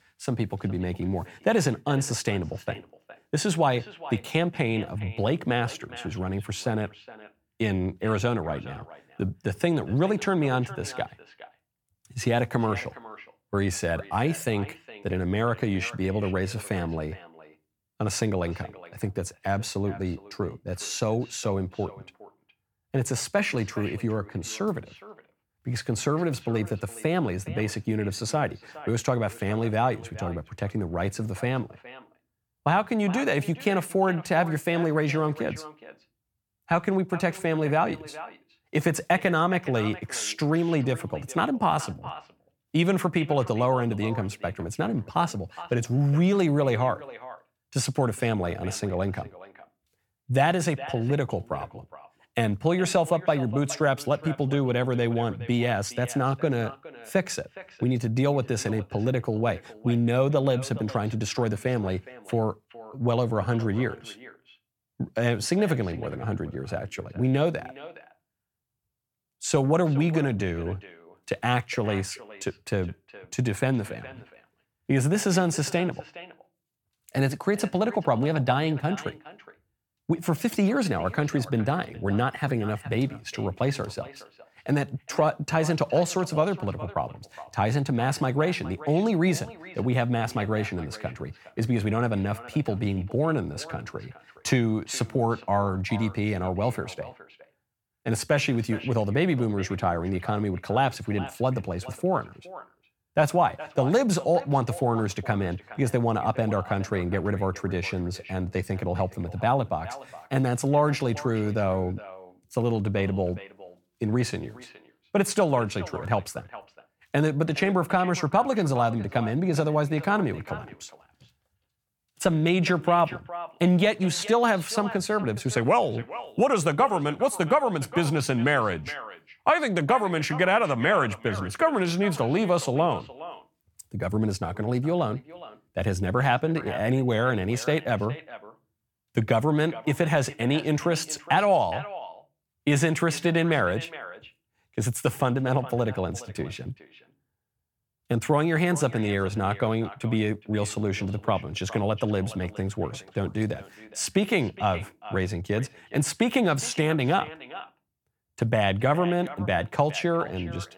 some people could be making more. That is an unsustainable thing. This is why the campaign of Blake Masters who's running for Senate in Arizona right now, the, the thing that really turned me on to this guy is he had a commercial where he said, I think that in America you should be able to raise a family on a single income. I think that's absolutely true. That's so, so important. And it's especially true if you are a conservative, because conservatives believe that the family is the basic unit of society. We always talk about family values, we talk about protecting the rights of the family. Well, how can you do that if you can't afford to have your family raise your own kids? How can we protect family values? If it's economically extremely difficult, it's not impossible, even for people at the lower end of the income spectrum, it's not impossible, but it's really, really hard to support a family on a single income. That is a political problem. And pull yourself up by your bootstraps, let people do whatever they want, BS, that's not going to fix it. We need to deal with this in a political way. We know the Libs have been trying to destroy the family for well over 100 years. Uh, significantly more than 100 years actually we know that so what are we going to do to actually s- to, to to defend the family because this is unsustainable and it creates a political problem we have a dying country we, for 50 years now our country's been dying we're not having enough babies to replace ourselves and that tra- ties into all sorts of other political problems, ties into mass migration. The only reason that we have mass migration in this country is because we don't have enough people being born in this country to support our GDP and our welfare state. And especially with, you, with all the baby boomers retiring, the economy would collapse if we didn't flood the place with foreigners. That's why. The libs all want the foreigners to come in because they want to upend our country and get rid of our traditions, and they think it'll help them at the ballot box. And that's largely true, though, it's a little debatable in recent years. But it's still largely true. It helps them. And the, but the Chamber of Commerce Republicans allow them to come in because otherwise the economy would collapse. It's a major problem. And yet you still have some conservatives who say, "Well, what is the government? What's the government's business in marriage?" I think the government should get out of the marriage business. Government just needs to leave us alone. The government is not going to leave you alone. That has never happened anywhere in any state ever. The government, if it has any interests at all, is interested in marriage because it's the fundamental political institution. And throwing your hands up in the air is not going to be a real solution to the problem. It's just going to let the libs make things worse. Don't do that. Speaking of raising kids and speaking of standing up to bad government and bad culture and just